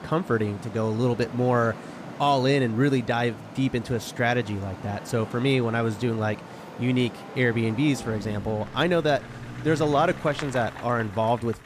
comforting to go a little bit more all in and really dive deep into a strategy like that so for me when i was doing like unique airbnbs for example i know that there's a lot of questions that are involved with